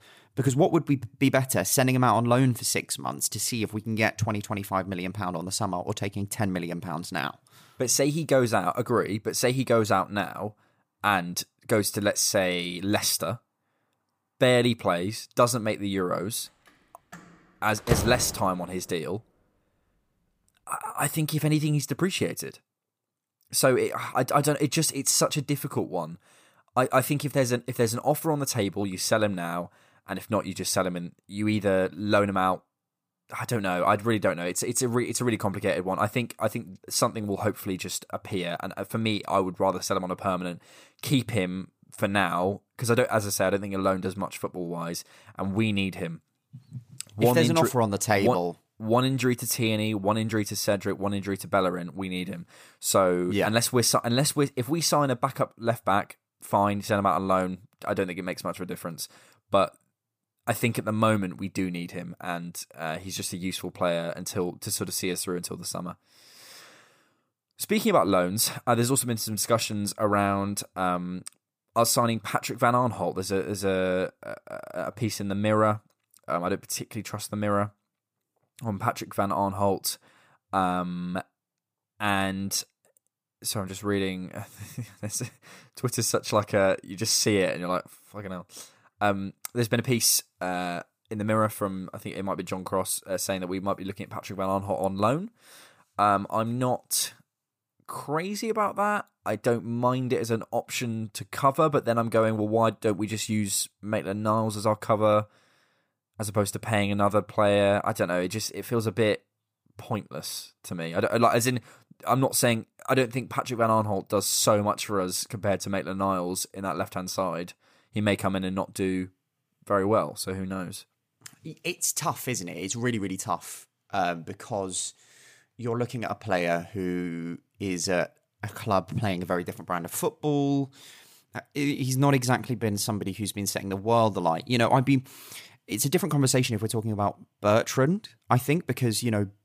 because what would be better sending him out on loan for six months to see if we can get £20, £25 million on the summer or taking £10 million now but say he goes out agree but say he goes out now and goes to let's say leicester Barely plays, doesn't make the Euros, as as less time on his deal. I, I think if anything, he's depreciated. So it, I, I don't. It just it's such a difficult one. I, I think if there's an if there's an offer on the table, you sell him now, and if not, you just sell him and you either loan him out. I don't know. I really don't know. It's it's a re- it's a really complicated one. I think I think something will hopefully just appear. And for me, I would rather sell him on a permanent. Keep him for now. Because I don't, as I say, I don't think a loan does much football-wise, and we need him. If there's injury, an offer on the table, one, one injury to Tene, one injury to Cedric, one injury to Bellerin, we need him. So, yeah. unless we're unless we if we sign a backup left back, fine. Send him out alone. I don't think it makes much of a difference. But I think at the moment we do need him, and uh, he's just a useful player until to sort of see us through until the summer. Speaking about loans, uh, there's also been some discussions around. Um, I was signing Patrick Van Arnholt. There's a there's a, a a piece in the Mirror. Um, I don't particularly trust the Mirror on Patrick Van Arnholt, um, and so I'm just reading. Twitter's such like a you just see it and you're like fucking hell. Um, there's been a piece uh, in the Mirror from I think it might be John Cross uh, saying that we might be looking at Patrick Van Arnholt on loan. Um, I'm not crazy about that, I don't mind it as an option to cover, but then I'm going, well why don't we just use Maitland Niles as our cover as opposed to paying another player? I don't know. It just it feels a bit pointless to me. I don't like as in I'm not saying I don't think Patrick Van Arnholt does so much for us compared to Maitland Niles in that left hand side. He may come in and not do very well, so who knows? It's tough, isn't it? It's really, really tough um, because you're looking at a player who is a a club playing a very different brand of football. He's not exactly been somebody who's been setting the world alight. You know, I'd be it's a different conversation if we're talking about Bertrand, I think, because you know,